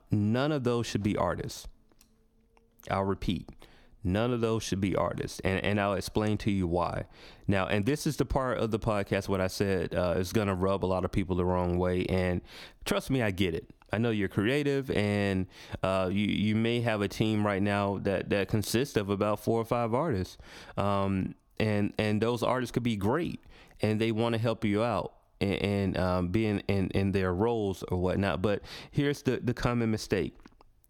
none of those should be artists. I'll repeat, none of those should be artists and And I'll explain to you why. Now, and this is the part of the podcast what I said uh, is gonna rub a lot of people the wrong way, and trust me, I get it. I know you're creative, and uh, you you may have a team right now that, that consists of about four or five artists um, and and those artists could be great, and they want to help you out and um, being in, in their roles or whatnot but here's the, the common mistake